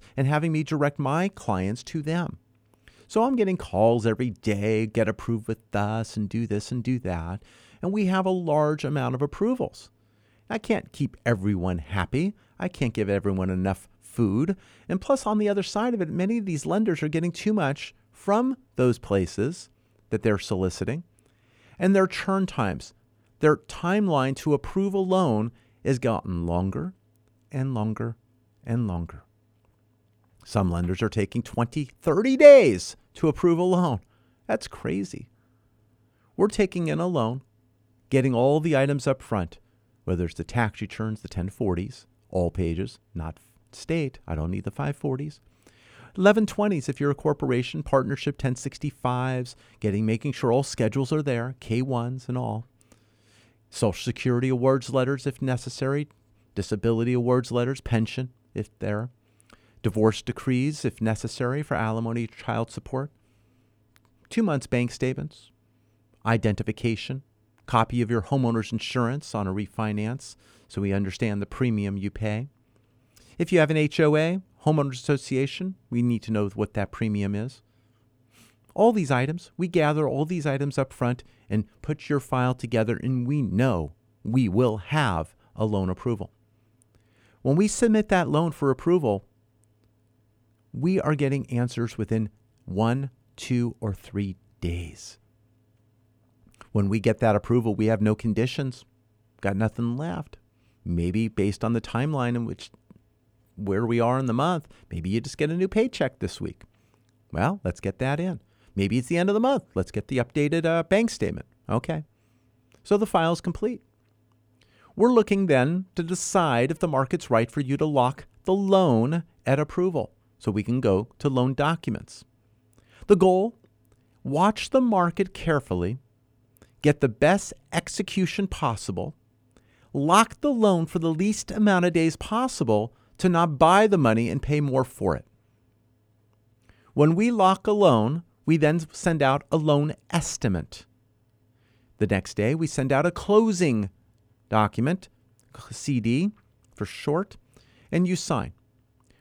and having me direct my clients to them. So I'm getting calls every day, get approved with us and do this and do that. And we have a large amount of approvals. I can't keep everyone happy. I can't give everyone enough food. And plus, on the other side of it, many of these lenders are getting too much. From those places that they're soliciting, and their churn times, their timeline to approve a loan has gotten longer and longer and longer. Some lenders are taking 20, 30 days to approve a loan. That's crazy. We're taking in a loan, getting all the items up front, whether it's the tax returns, the 1040s, all pages, not state, I don't need the 540s. 1120s if you're a corporation, partnership 1065s, getting making sure all schedules are there, K1s and all. Social security awards letters if necessary, disability awards letters, pension if there. Divorce decrees if necessary for alimony, child support. 2 months bank statements. Identification, copy of your homeowner's insurance on a refinance so we understand the premium you pay. If you have an HOA, Homeowners Association, we need to know what that premium is. All these items, we gather all these items up front and put your file together, and we know we will have a loan approval. When we submit that loan for approval, we are getting answers within one, two, or three days. When we get that approval, we have no conditions, got nothing left. Maybe based on the timeline in which where we are in the month. Maybe you just get a new paycheck this week. Well, let's get that in. Maybe it's the end of the month. Let's get the updated uh, bank statement. Okay. So the file is complete. We're looking then to decide if the market's right for you to lock the loan at approval. So we can go to loan documents. The goal watch the market carefully, get the best execution possible, lock the loan for the least amount of days possible. To not buy the money and pay more for it. When we lock a loan, we then send out a loan estimate. The next day, we send out a closing document, CD for short, and you sign.